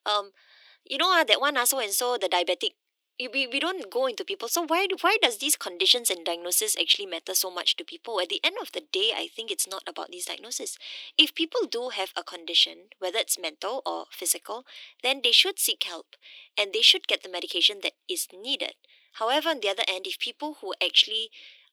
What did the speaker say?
you know, uh, that one so-and-so, the diabetic. You, we, we don't go into people. So why, why does these conditions and diagnosis actually matter so much to people? At the end of the day, I think it's not about these diagnoses. If people do have a condition, whether it's mental or physical, then they should seek help and they should get the medication that is needed. However, on the other end, if people who actually...